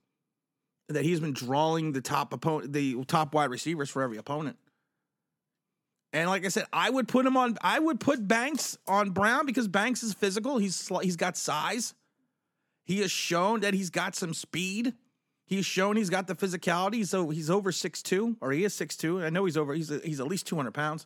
that he's been drawing the top opponent, the top wide receivers for every opponent. And like I said, I would put him on. I would put Banks on Brown because Banks is physical. He's he's got size. He has shown that he's got some speed. He's shown he's got the physicality. So he's over 6'2, or he is 6'2. two. I know he's over. He's a, he's at least two hundred pounds.